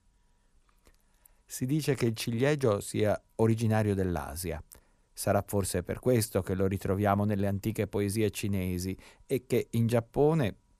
Si dice che il ciliegio sia originario dell'Asia. Sarà forse per questo che lo ritroviamo nelle antiche poesie cinesi e che in Giappone,